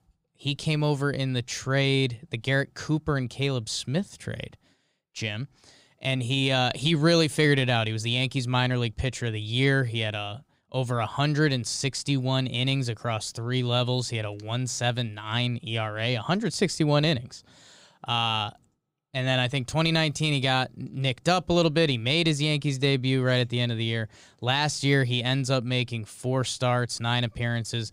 he came over in the trade, the Garrett Cooper and Caleb Smith trade, Jim. And he uh, he really figured it out. He was the Yankees minor league pitcher of the year. He had a uh, over 161 innings across three levels. He had a 179 ERA, 161 innings. Uh, and then I think 2019 he got nicked up a little bit. He made his Yankees debut right at the end of the year. Last year he ends up making four starts, nine appearances.